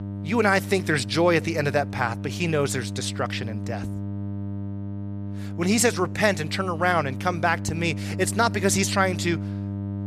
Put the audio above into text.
you and I think there's joy at the end of that path, but He knows there's destruction and death. When He says, Repent and turn around and come back to me, it's not because He's trying to